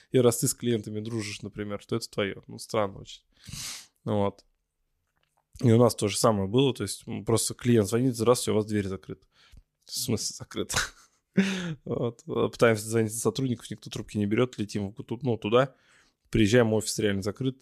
и раз ты с клиентами дружишь, например, что это твое. Ну, странно очень. Вот. И у нас то же самое было. То есть просто клиент звонит, раз у вас дверь закрыта. В смысле закрыта? Пытаемся звонить сотрудников, никто трубки не берет, летим ну, туда. Приезжаем, офис реально закрыт,